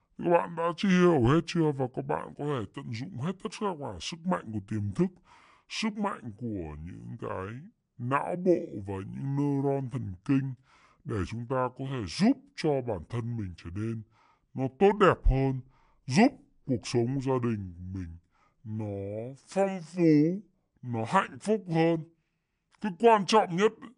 Các bạn đã chỉ hiểu hết chưa và các bạn có thể tận dụng hết tất cả các quả sức mạnh của tiềm thức, sức mạnh của những cái não bộ và những neuron thần kinh để chúng ta có thể giúp cho bản thân mình trở nên nó tốt đẹp hơn, giúp cuộc sống của gia đình mình nó phong phú, nó hạnh phúc hơn. Cái quan trọng nhất